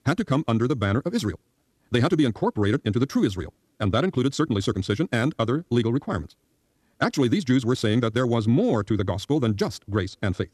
had to come under the banner of Israel. They had to be incorporated into the true Israel, and that included certainly circumcision and other legal requirements. Actually, these Jews were saying that there was more to the gospel than just grace and